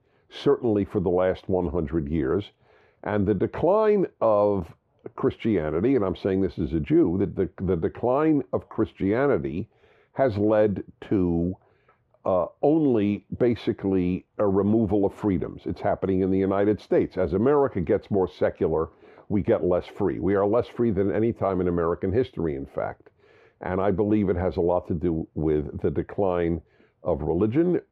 certainly for the last 100 years. And the decline of Christianity, and I'm saying this as a Jew, the, the, the decline of Christianity has led to uh, only basically a removal of freedoms. It's happening in the United States. As America gets more secular, we get less free. We are less free than any time in American history, in fact. And I believe it has a lot to do with the decline of religion.